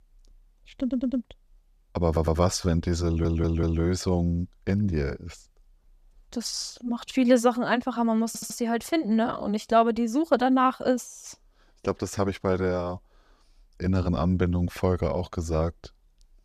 stimmt. aber was wenn diese lösung in dir ist? das macht viele sachen einfacher. man muss sie halt finden. Ne? und ich glaube, die suche danach ist. ich glaube, das habe ich bei der inneren anbindung folge auch gesagt